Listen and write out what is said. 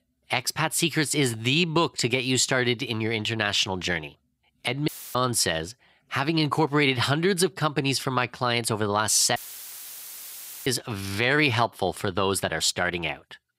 Expat Secrets is the book to get you started in your international journey. Edmund John says Having incorporated hundreds of companies from my clients over the last seven is very helpful for those that are starting out.